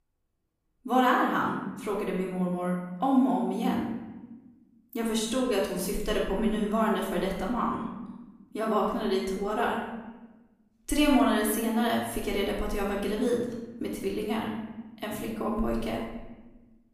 “Var är han?” frågade min mormor om och om igen. Jag förstod att hon syftade på min nuvarande för detta man. Jag vaknade i tårar. Tre månader senare fick jag reda på att jag var gravid med tvillingar. En flicka och en pojke.